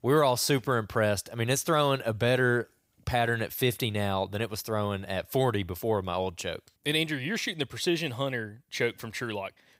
we were all super impressed. I mean, it's throwing a better pattern at fifty now than it was throwing at forty before my old choke. And Andrew, you're shooting the Precision Hunter choke from TrueLock.